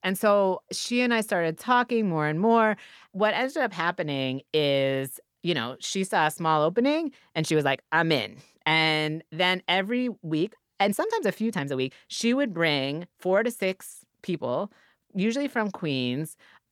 And so she and I started talking more and more. What ended up happening is, you know, she saw a small opening and she was like, I'm in. And then every week, and sometimes a few times a week, she would bring four to six people, usually from Queens,